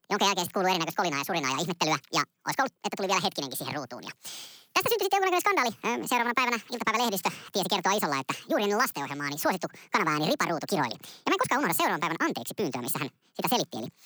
jonka jälkeen sitten kuului erinäköistä kolinaa ja surinaa ja ihmettelyä ja olisiko ollut, että tuli vielä hetkinenkin siihen ruutuun ja... Tästä syntyi sitten skandaali. Seuraavana päivänä ilta-päivä-lehdistö tiesi kertoa isolla, että juuri ennen lasteohjelmaani suosittu kanavääni riparuutu kiroili. Ja mä en koskaan unohda seuraavan päivän anteeksi pyyntöä, missä hän sitä selitti. Eli